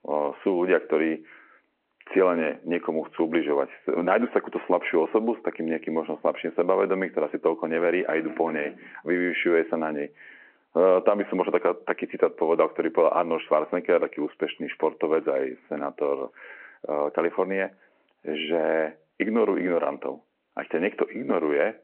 sú ľudia, ktorí cieľene niekomu chcú ubližovať. Nájdu si takúto slabšiu osobu s takým nejakým možno slabším sebavedomím, ktorá si toľko neverí a idú po nej, vyvyšuje sa na nej. Tam by som možno taká, taký citát povedal, ktorý povedal Arnold Schwarzenegger, taký úspešný športovec aj senátor Kalifornie, že ignoruj ignorantov. Ak ťa niekto ignoruje,